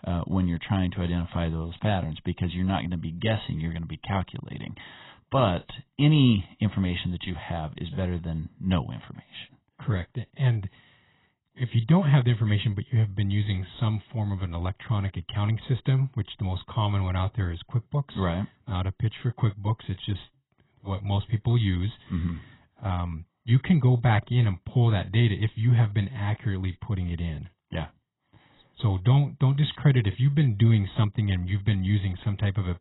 uh, when you're trying to identify those patterns, because you're not going to be guessing, you're going to be calculating. But any information that you have is better than no information. Correct. And if you don't have the information, but you have been using some form of an electronic accounting system, which the most common one out there is QuickBooks. Right. Not a pitch for QuickBooks. It's just what most people use. Mm-hmm. Um, you can go back in and pull that data if you have been accurately putting it in. Yeah. So don't don't discredit if you've been doing something and you've been using some type of a uh,